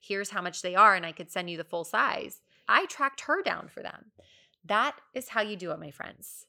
here's how much they are and I could send you the full size. I tracked her down for them. That is how you do it, my friends.